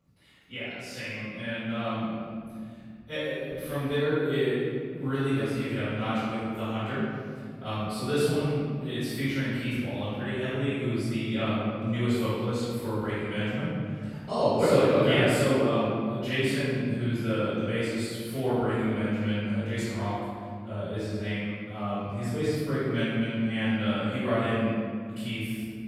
yeah, same and um from there, it really does kick it up a notch with the hunter. Um, so this one, it's featuring Keith Wallen pretty heavily, who's the um, newest vocalist for Breaking Benjamin. Oh, really? So, okay. Yeah. So um, Jason, who's the the bassist for Breaking Benjamin, uh, Jason Rock, uh, is his name. Um, he's the bassist for Breaking Benjamin, and uh, he brought in Keith